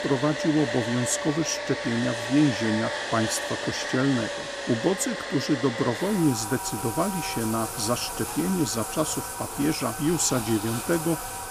obowiązkowe szczepienia w więzieniach państwa kościelnego. Ubodzy, którzy dobrowolnie zdecydowali się na zaszczepienie za czasów papieża Piusa IX,